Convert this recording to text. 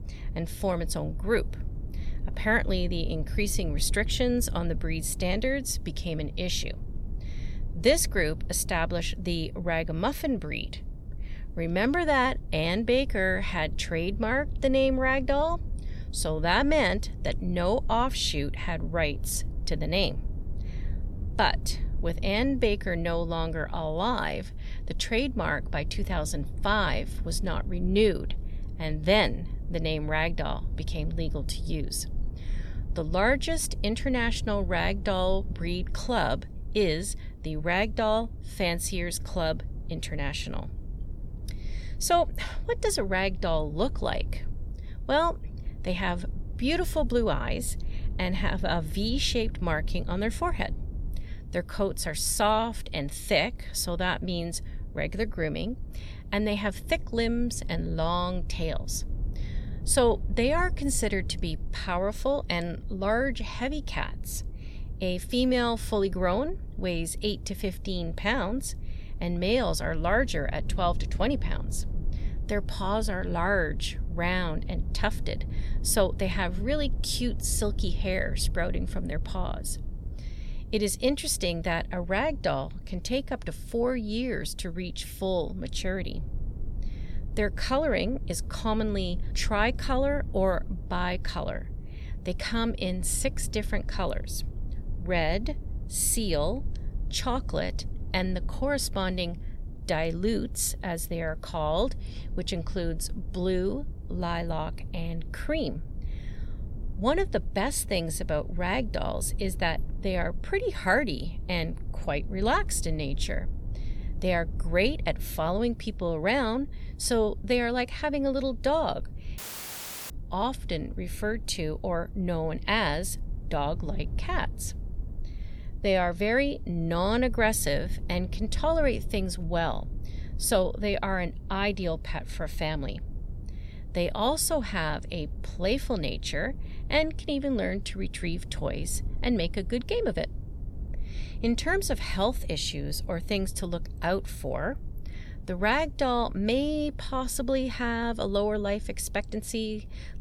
and form its own group. Apparently, the increasing restrictions on the breed standards became an issue. This group established the Ragamuffin breed. Remember that Ann Baker had trademarked the name Ragdoll? So that meant that no offshoot had rights to the name. But with Ann Baker no longer alive, the trademark by 2005 was not renewed, and then the name Ragdoll became legal to use. The largest international ragdoll breed club is the Ragdoll fanciers club international so what does a ragdoll look like well they have beautiful blue eyes and have a v-shaped marking on their forehead their coats are soft and thick so that means regular grooming and they have thick limbs and long tails so they are considered to be powerful and large heavy cats a female fully grown weighs 8 to 15 pounds and males are larger at 12 to 20 pounds. Their paws are large, round, and tufted, so they have really cute silky hair sprouting from their paws. It is interesting that a ragdoll can take up to four years to reach full maturity. Their coloring is commonly tricolor or bicolor. They come in six different colors. Red, seal, chocolate, and the corresponding dilutes, as they are called, which includes blue, lilac, and cream. One of the best things about ragdolls is that they are pretty hardy and quite relaxed in nature. They are great at following people around, so they are like having a little dog, are often referred to or known as dog like cats. They are very non aggressive and can tolerate things well, so they are an ideal pet for a family. They also have a playful nature and can even learn to retrieve toys and make a good game of it. In terms of health issues or things to look out for, The ragdoll may possibly have a lower life expectancy,